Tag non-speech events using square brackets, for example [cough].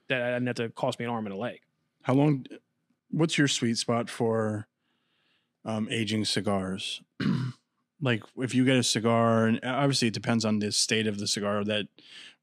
that didn't have to cost me an arm and a leg. How long? What's your sweet spot for um, aging cigars? [clears throat] like, if you get a cigar, and obviously it depends on the state of the cigar that